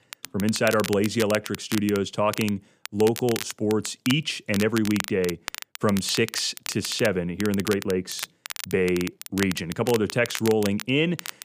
from inside our Blaze Electric studios talking local sports each and every weekday. From six to seven, here in the Great Lakes Bay region, a couple other texts rolling in.